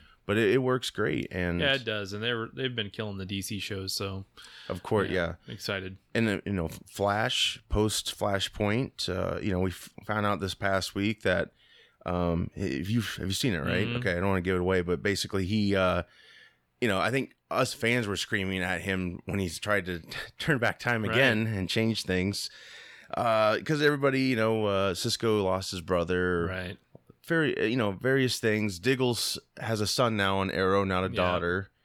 but it works great and yeah it does and they're, they've been killing the dc shows so of course yeah, yeah. excited and you know flash post flashpoint uh, you know we found out this past week that um if you've have you seen it right mm-hmm. okay i don't want to give it away but basically he uh you know i think us fans were screaming at him when he's tried to t- turn back time right. again and change things uh because everybody you know uh, cisco lost his brother right very, you know various things diggles has a son now on arrow not a daughter yeah.